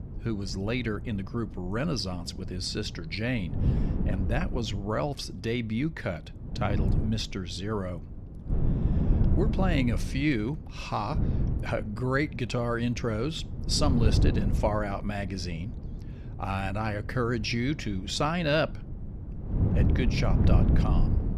who was later in the group renaissance with his sister jane and that was ralph's debut cut titled mr zero. we're playing a few ha. Uh, great guitar intros, some listed in Far Out magazine. Uh, and I encourage you to sign up at Goodshop.com.